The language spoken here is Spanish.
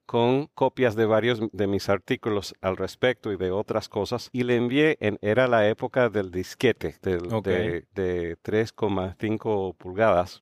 con copias de varios de mis artículos al respecto y de otras cosas y le envié, en era la época del disquete del, okay. de, de 3,5 pulgadas.